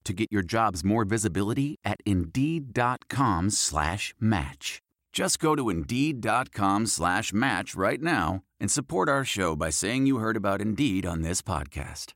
to get your jobs more visibility at indeed.com/match just go to indeed.com slash match right now and support our show by saying you heard about indeed on this podcast